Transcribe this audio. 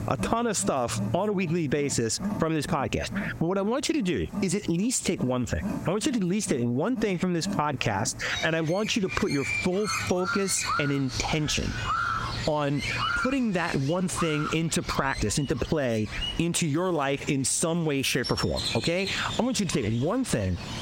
a ton of stuff on a weekly basis from this podcast. But what I want you to do is at least take one thing. I want you to at least take one thing from this podcast, and I want you to put your full focus and intention. On putting that one thing into practice, into play, into your life in some way, shape, or form. Okay. I want you to take one thing